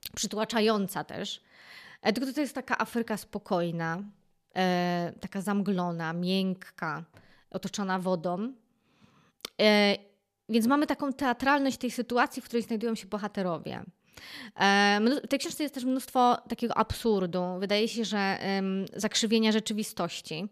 Przytłaczająca też. Tylko to jest taka Afryka spokojna, e, taka zamglona, miękka, otoczona wodą. E, więc mamy taką teatralność tej sytuacji, w której znajdują się bohaterowie. E, w tej książce jest też mnóstwo takiego absurdu, wydaje się, że e, zakrzywienia rzeczywistości. E,